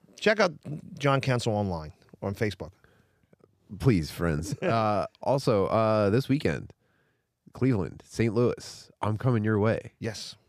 check out John Cancel online or on Facebook, please, friends. uh, also, uh, this weekend cleveland st louis i'm coming your way yes